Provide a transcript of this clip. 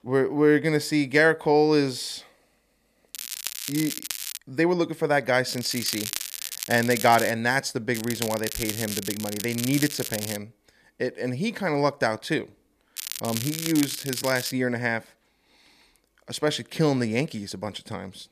we're we're gonna see Garrett cole is you they were looking for that guy since CC, and they got it and that's the big reason why they paid him the big money they needed to pay him it, and he kind of lucked out too um he used his last year and a half Especially killing the Yankees a bunch of times.